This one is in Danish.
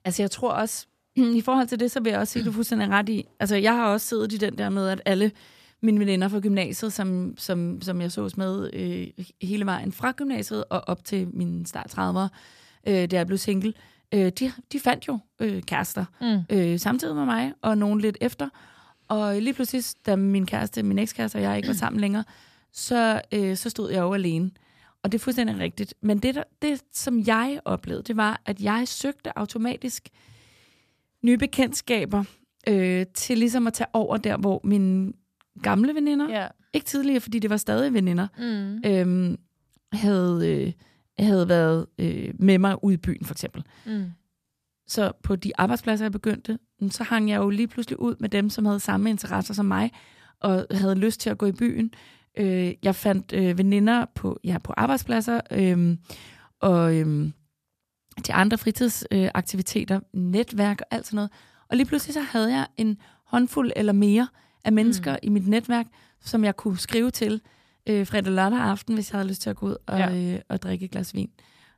Altså jeg tror også i forhold til det så vil jeg også sige at du fuldstændig er fuldstændig ret i. Altså jeg har også siddet i den der med at alle mine veninder fra gymnasiet som som som jeg sås med øh, hele vejen fra gymnasiet og op til min start Øh, der jeg blev single, øh, de, de fandt jo øh, kærester mm. øh, samtidig med mig, og nogen lidt efter. Og lige pludselig, da min kæreste, min ekskæreste og jeg ikke var sammen længere, så, øh, så stod jeg jo alene. Og det er fuldstændig rigtigt. Men det, der, det som jeg oplevede, det var, at jeg søgte automatisk nye bekendtskaber øh, til ligesom at tage over der, hvor mine gamle veninder, yeah. ikke tidligere, fordi det var stadig veninder, mm. øh, havde øh, jeg havde været øh, med mig ude i byen for eksempel. Mm. Så på de arbejdspladser, jeg begyndte, så hang jeg jo lige pludselig ud med dem, som havde samme interesser som mig, og havde lyst til at gå i byen. Øh, jeg fandt øh, venner på ja, på arbejdspladser øh, og øh, de andre fritidsaktiviteter, øh, netværk og alt sådan noget. Og lige pludselig så havde jeg en håndfuld eller mere af mennesker mm. i mit netværk, som jeg kunne skrive til. Øh, fredag og lørdag aften, hvis jeg havde lyst til at gå ud og, ja. øh, og drikke et glas vin